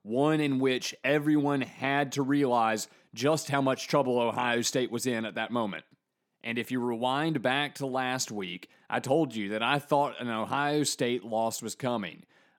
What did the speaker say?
one in which everyone had to realize just how much trouble Ohio State was in at that moment. And if you rewind back to last week, I told you that I thought an Ohio State loss was coming.